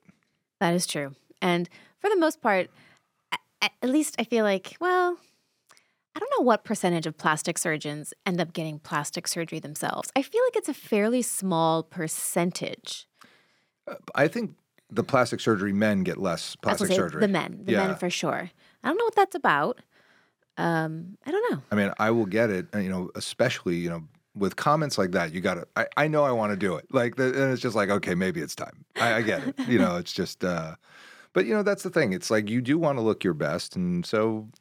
that is true and for the most part at least I feel like well I don't know what percentage of plastic surgeons end up getting plastic surgery themselves I feel like it's a fairly small percentage I think the plastic surgery men get less plastic I was say, surgery the men the yeah. men for sure i don't know what that's about um, i don't know i mean i will get it you know especially you know with comments like that you gotta i i know i want to do it like the, and it's just like okay maybe it's time i, I get it you know it's just uh but you know that's the thing it's like you do want to look your best and so